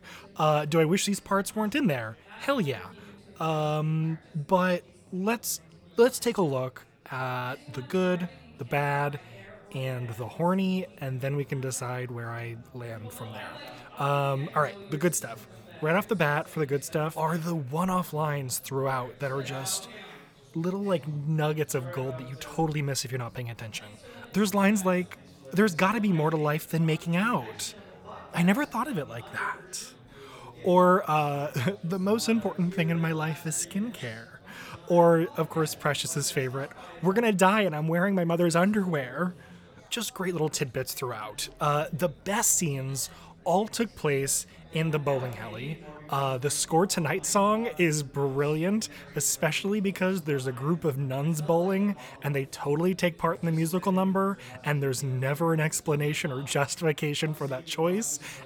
Uh, do I wish these parts weren't in there? Hell yeah. Um but let's let's take a look at the good, the bad and the horny, and then we can decide where I land from there. Um, all right, the good stuff. Right off the bat, for the good stuff, are the one off lines throughout that are just little like nuggets of gold that you totally miss if you're not paying attention. There's lines like, There's gotta be more to life than making out. I never thought of it like that. Or, uh, The most important thing in my life is skincare. Or, of course, Precious's favorite, We're gonna die and I'm wearing my mother's underwear just great little tidbits throughout uh, the best scenes all took place in the bowling alley uh, the score tonight song is brilliant especially because there's a group of nuns bowling and they totally take part in the musical number and there's never an explanation or justification for that choice